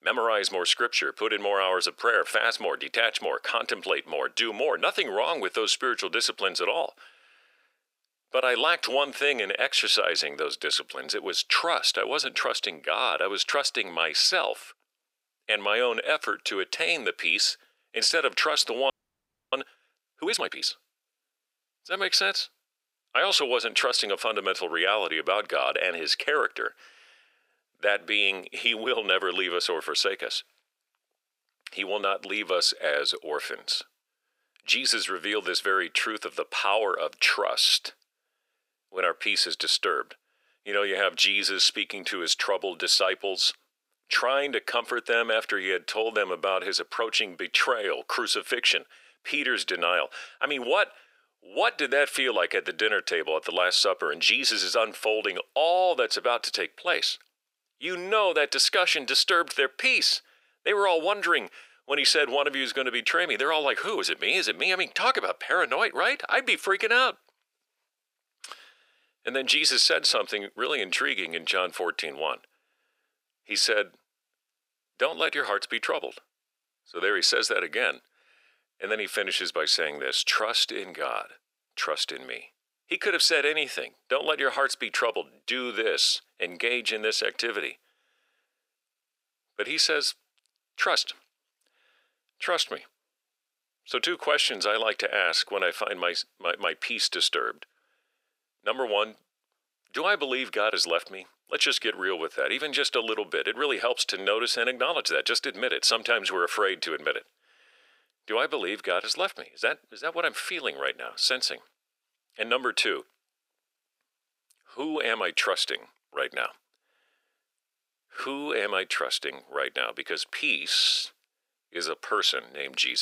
memorize more scripture, put in more hours of prayer, fast more, detach more, contemplate more, do more. Nothing wrong with those spiritual disciplines at all but i lacked one thing in exercising those disciplines it was trust i wasn't trusting god i was trusting myself and my own effort to attain the peace instead of trust the one who is my peace does that make sense i also wasn't trusting a fundamental reality about god and his character that being he will never leave us or forsake us he will not leave us as orphans jesus revealed this very truth of the power of trust when our peace is disturbed you know you have jesus speaking to his troubled disciples trying to comfort them after he had told them about his approaching betrayal crucifixion peter's denial i mean what what did that feel like at the dinner table at the last supper and jesus is unfolding all that's about to take place you know that discussion disturbed their peace they were all wondering when he said one of you is going to betray me they're all like who is it me is it me i mean talk about paranoid right i'd be freaking out and then Jesus said something really intriguing in John 14.1. He said, don't let your hearts be troubled. So there he says that again. And then he finishes by saying this, trust in God, trust in me. He could have said anything. Don't let your hearts be troubled. Do this. Engage in this activity. But he says, trust. Trust me. So two questions I like to ask when I find my, my, my peace disturbed. Number one, do I believe God has left me? Let's just get real with that, even just a little bit. It really helps to notice and acknowledge that. Just admit it. Sometimes we're afraid to admit it. Do I believe God has left me? Is that, is that what I'm feeling right now, sensing? And number two, who am I trusting right now? Who am I trusting right now? Because peace is a person named